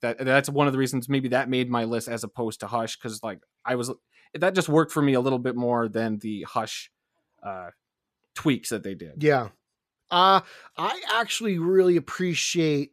that that's one of the reasons maybe that made my list as opposed to hush because like i was that just worked for me a little bit more than the hush uh, tweaks that they did yeah uh, i actually really appreciate